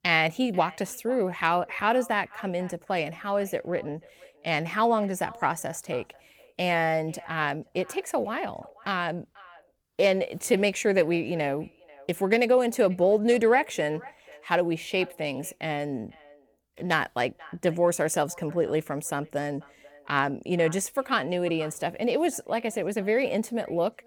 And he walked us through how, how does that come into play and how is it written and how long does that process take? And um, it takes a while um, and to make sure that we, you know, if we're going to go into a bold new direction, how do we shape things and not like divorce ourselves completely from something, um, you know, just for continuity and stuff? And it was like I said, it was a very intimate look.